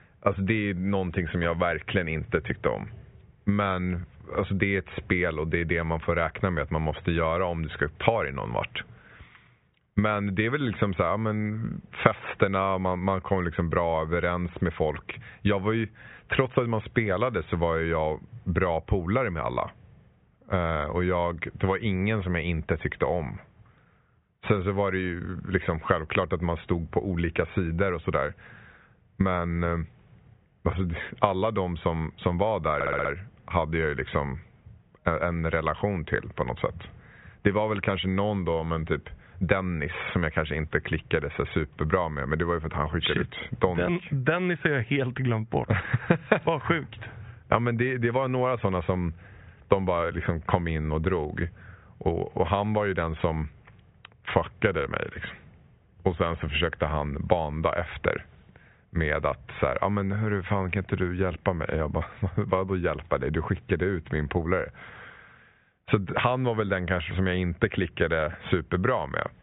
alltså det är någonting som jag verkligen inte tyckte om. Men alltså det är ett spel och det är det man får räkna med att man måste göra om du ska ta dig någon vart. Men det är väl liksom såhär, men festerna, man, man kom liksom bra överens med folk. Jag var ju, Trots att man spelade så var ju jag bra polare med alla. Uh, och jag, det var ingen som jag inte tyckte om. Sen så var det ju liksom självklart att man stod på olika sidor och sådär. Men alltså, alla de som, som var där hade jag ju liksom en relation till på något sätt. Det var väl kanske någon då, men typ Dennis som jag kanske inte klickade sig superbra med. Men det var ju för att han skickade ut den, Dennis har jag helt glömt bort. Vad sjukt. ja men det, det var några sådana som, de bara liksom kom in och drog. Och, och han var ju den som, fuckade mig. Liksom. Och sen så försökte han banda efter med att så här, ja men i fan kan inte du hjälpa mig? Jag bara, Vad då hjälpa dig? Du skickade ut min polare. Så han var väl den kanske som jag inte klickade superbra med.